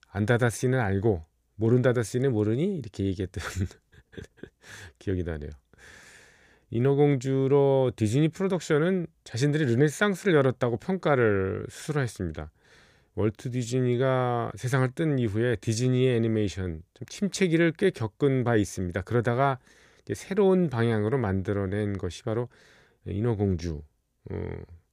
안다다씨는 알고 모른다다씨는 모르니 이렇게 얘기했던 기억이 나네요 인어공주로 디즈니 프로덕션은 자신들이 르네상스를 열었다고 평가를 수수로 했습니다 월트디즈니가 세상을 뜬 이후에 디즈니의 애니메이션 좀 침체기를 꽤 겪은 바 있습니다 그러다가 이제 새로운 방향으로 만들어낸 것이 바로 인어공주, 어,